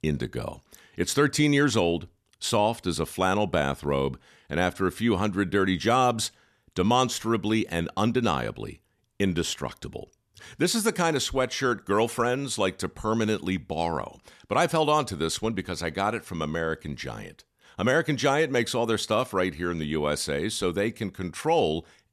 indigo. It's 13 years old. Soft as a flannel bathrobe, and after a few hundred dirty jobs, demonstrably and undeniably indestructible. This is the kind of sweatshirt girlfriends like to permanently borrow, but I've held on to this one because I got it from American Giant. American Giant makes all their stuff right here in the USA so they can control